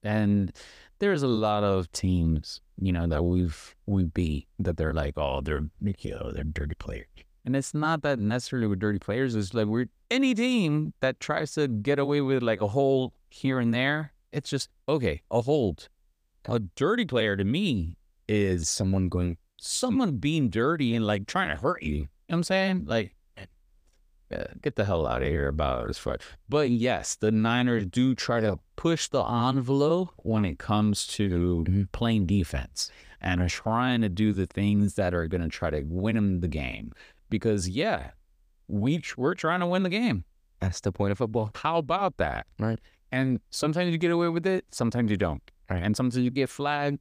And there's a lot of teams, you know, that we've we beat that they're like, oh, they're they they're dirty players. And it's not that necessarily we're dirty players It's like we're any team that tries to get away with like a hole here and there. It's just, okay, a hold. A dirty player to me is someone going, someone being dirty and like trying to hurt you. You know what I'm saying? Like, yeah, get the hell out of here about it as But yes, the Niners do try to push the envelope when it comes to mm-hmm. playing defense and are trying to do the things that are going to try to win them the game. Because, yeah, we, we're trying to win the game. That's the point of football. How about that? Right. And sometimes you get away with it, sometimes you don't. Right. And sometimes you get flagged,